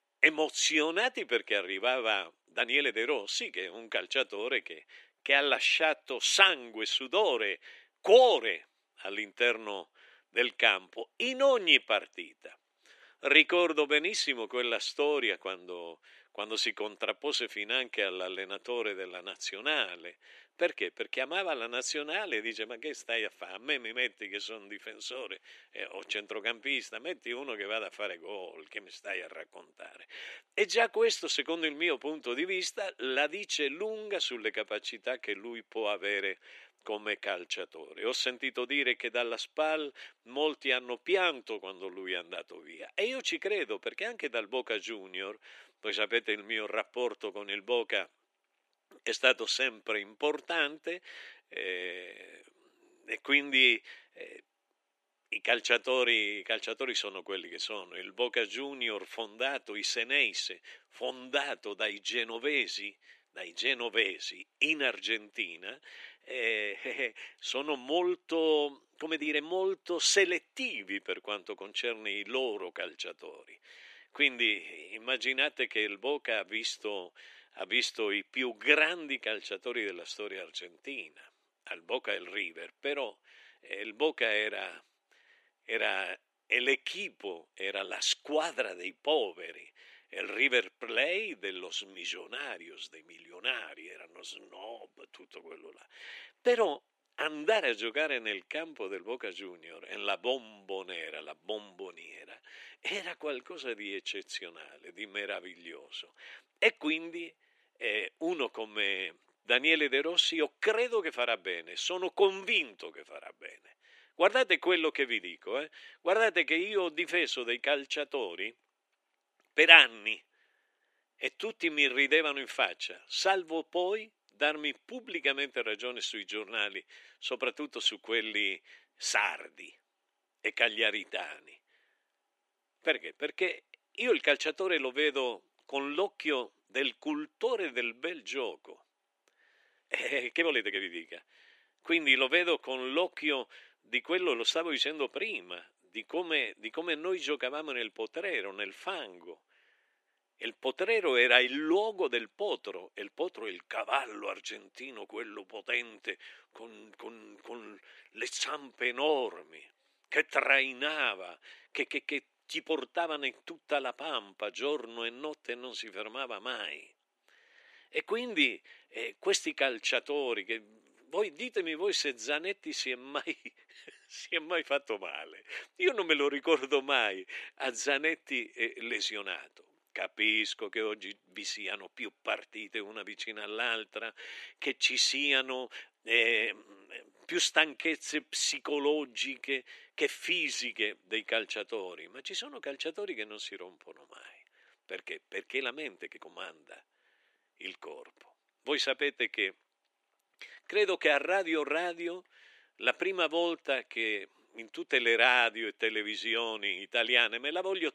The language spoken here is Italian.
emozionati perché arrivava Daniele De Rossi, che è un calciatore che, che ha lasciato sangue, sudore, cuore all'interno del campo in ogni partita ricordo benissimo quella storia quando quando si contrappose fin anche all'allenatore della nazionale perché perché amava la nazionale e dice ma che stai a fare a me mi metti che sono difensore eh, o centrocampista metti uno che vada a fare gol che mi stai a raccontare e già questo secondo il mio punto di vista la dice lunga sulle capacità che lui può avere come calciatore ho sentito dire che dalla Spal molti hanno pianto quando lui è andato via e io ci credo perché anche dal Boca Junior voi sapete il mio rapporto con il Boca è stato sempre importante eh, e quindi eh, i, calciatori, i calciatori sono quelli che sono il Boca Junior fondato i Seneisse fondato dai genovesi dai genovesi in Argentina e sono molto, come dire, molto, selettivi per quanto concerne i loro calciatori. Quindi immaginate che il Boca ha visto, ha visto i più grandi calciatori della storia argentina, al Boca e il River, però il Boca era, era l'equipo, era la squadra dei poveri, il river play dello smilionario, dei milionari, erano snob, tutto quello là. Però andare a giocare nel campo del Boca Junior, nella la bomboniera, era qualcosa di eccezionale, di meraviglioso. E quindi eh, uno come Daniele De Rossi, io credo che farà bene, sono convinto che farà bene. Guardate quello che vi dico, eh? guardate che io ho difeso dei calciatori. Per anni. E tutti mi ridevano in faccia, salvo poi darmi pubblicamente ragione sui giornali, soprattutto su quelli sardi e cagliaritani. Perché? Perché io il calciatore lo vedo con l'occhio del cultore del bel gioco. E che volete che vi dica? Quindi lo vedo con l'occhio. Di quello lo stavo dicendo prima, di come, di come noi giocavamo nel potrero, nel fango. Il potrero era il luogo del potro, e il potrero è il cavallo argentino, quello potente con, con, con le zampe enormi che trainava, che, che, che ci portava in tutta la pampa, giorno e notte, e non si fermava mai. E quindi eh, questi calciatori, che voi ditemi voi se Zanetti si è, mai, si è mai fatto male. Io non me lo ricordo mai a Zanetti eh, lesionato. Capisco che oggi vi siano più partite una vicina all'altra, che ci siano eh, più stanchezze psicologiche che fisiche dei calciatori, ma ci sono calciatori che non si rompono mai. Perché, Perché la mente che comanda il corpo. Voi sapete che credo che a Radio Radio la prima volta che in tutte le radio e televisioni italiane me la voglio